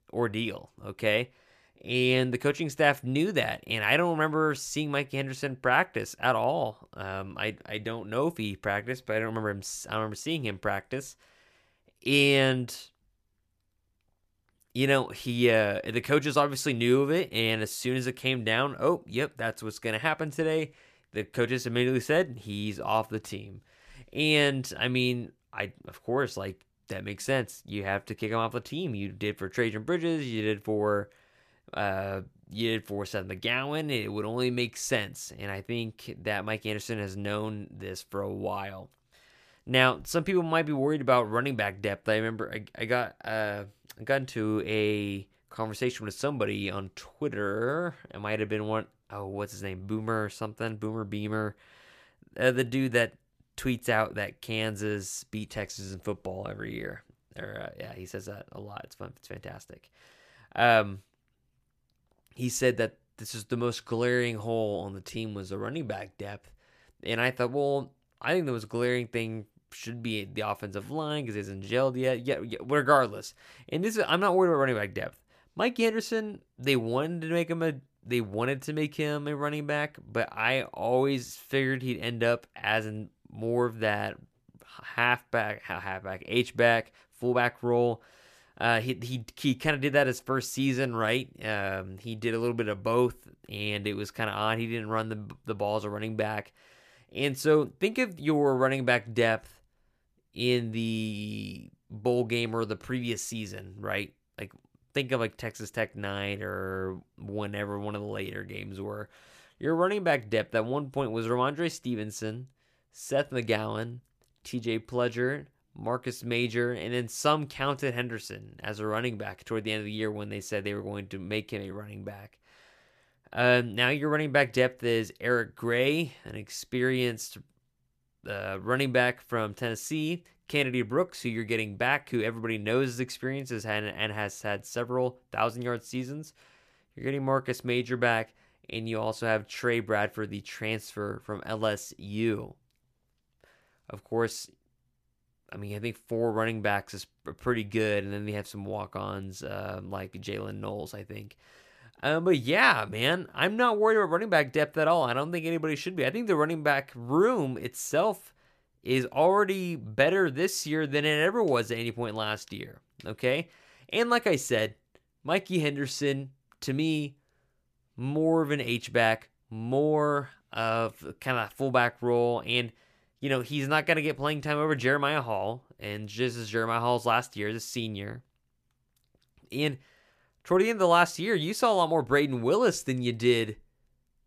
ordeal okay and the coaching staff knew that. and I don't remember seeing Mike Henderson practice at all. Um, I, I don't know if he practiced, but I don't remember him, I remember seeing him practice. And you know, he uh, the coaches obviously knew of it and as soon as it came down, oh, yep, that's what's gonna happen today. The coaches immediately said he's off the team. And I mean, I of course, like that makes sense. You have to kick him off the team. you did for Trajan Bridges, you did for, uh you did for seven mcgowan it would only make sense and i think that mike anderson has known this for a while now some people might be worried about running back depth i remember i, I got uh I got into a conversation with somebody on twitter it might have been one oh what's his name boomer or something boomer beamer uh, the dude that tweets out that kansas beat texas in football every year or uh, yeah he says that a lot It's fun. it's fantastic um he said that this is the most glaring hole on the team was the running back depth, and I thought, well, I think the most glaring thing should be the offensive line because he hasn't gelled yet. Yet, yeah, yeah, regardless, and this is I'm not worried about running back depth. Mike Anderson, they wanted to make him a, they wanted to make him a running back, but I always figured he'd end up as in more of that halfback, halfback, H back, fullback role. Uh, he he, he kind of did that his first season, right? Um, He did a little bit of both, and it was kind of odd. He didn't run the the balls or running back. And so think of your running back depth in the bowl game or the previous season, right? Like, think of like Texas Tech Night or whenever one of the later games were. Your running back depth at one point was Ramondre Stevenson, Seth McGowan, TJ Pledger. Marcus Major, and then some counted Henderson as a running back toward the end of the year when they said they were going to make him a running back. Um, now your running back depth is Eric Gray, an experienced uh, running back from Tennessee. Kennedy Brooks, who you're getting back, who everybody knows his experience has had and has had several thousand yard seasons. You're getting Marcus Major back, and you also have Trey Bradford, the transfer from LSU. Of course. I mean, I think four running backs is pretty good. And then they have some walk ons uh, like Jalen Knowles, I think. Um, but yeah, man, I'm not worried about running back depth at all. I don't think anybody should be. I think the running back room itself is already better this year than it ever was at any point last year. Okay. And like I said, Mikey Henderson, to me, more of an H-back, more of kind of a fullback role. And. You know, he's not gonna get playing time over Jeremiah Hall, and just is Jeremiah Hall's last year as a senior. And toward the end of the last year, you saw a lot more Braden Willis than you did